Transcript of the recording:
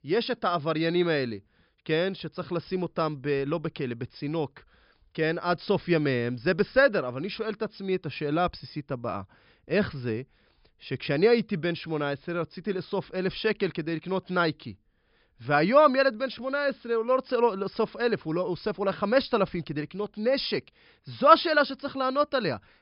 יש את העבריינים האלה, כן? שצריך לשים אותם ב... לא בכלא, בצינוק, כן? עד סוף ימיהם, זה בסדר. אבל אני שואל את עצמי את השאלה הבסיסית הבאה. איך זה? שכשאני הייתי בן 18 רציתי לאסוף אלף שקל כדי לקנות נייקי והיום ילד בן 18 הוא לא רוצה לאסוף אלף, הוא אוסף לא, אולי חמשת אלפים כדי לקנות נשק זו השאלה שצריך לענות עליה